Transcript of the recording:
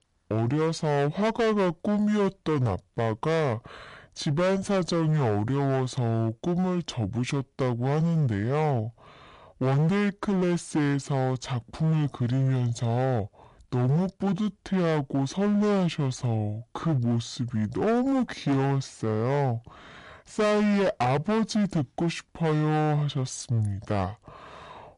어려서 화가가 꿈이었던 아빠가 집안 사정이 어려워서 꿈을 접으셨다고 하는데요. 원데이 클래스에서 작품을 그리면서 너무 뿌듯해하고 설레하셔서 그 모습이 너무 귀여웠어요. 싸이의 아버지 듣고 싶어요 하셨습니다.